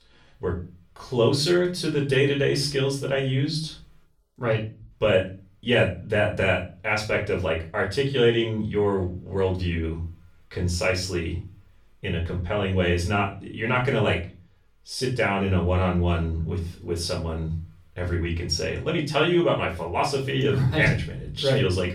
were closer to the day-to-day skills that i used right but yeah that that aspect of like articulating your worldview concisely in a compelling way is not you're not going to like sit down in a one-on-one with with someone every week and say let me tell you about my philosophy of right. management it just right. feels like